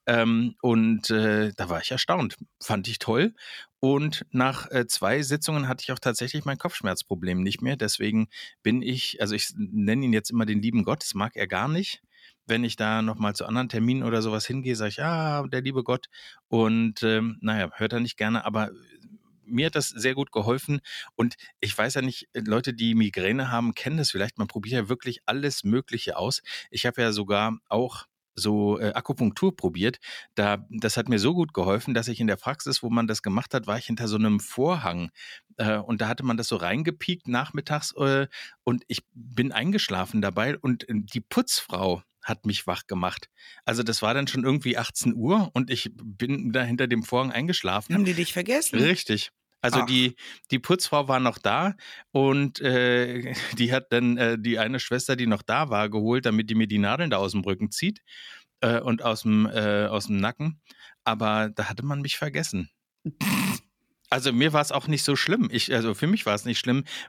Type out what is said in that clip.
ähm, und äh, da war ich erstaunt, fand ich toll und nach äh, zwei Sitzungen hatte ich auch tatsächlich mein Kopfschmerzproblem nicht mehr, deswegen bin ich, also ich nenne ihn jetzt immer den lieben Gott, das mag er gar nicht. Wenn ich da nochmal zu anderen Terminen oder sowas hingehe, sage ich, ja, der liebe Gott. Und äh, naja, hört er nicht gerne. Aber mir hat das sehr gut geholfen. Und ich weiß ja nicht, Leute, die Migräne haben, kennen das vielleicht. Man probiert ja wirklich alles Mögliche aus. Ich habe ja sogar auch so äh, Akupunktur probiert. Da, das hat mir so gut geholfen, dass ich in der Praxis, wo man das gemacht hat, war ich hinter so einem Vorhang. Äh, und da hatte man das so reingepiekt nachmittags. Äh, und ich bin eingeschlafen dabei. Und äh, die Putzfrau hat mich wach gemacht. Also das war dann schon irgendwie 18 Uhr und ich bin da hinter dem Vorhang eingeschlafen. Haben die dich vergessen? Richtig. Also die, die Putzfrau war noch da und äh, die hat dann äh, die eine Schwester, die noch da war, geholt, damit die mir die Nadeln da aus dem Rücken zieht äh, und aus dem äh, Nacken. Aber da hatte man mich vergessen. Also mir war es auch nicht so schlimm. Ich, also für mich war es nicht schlimm,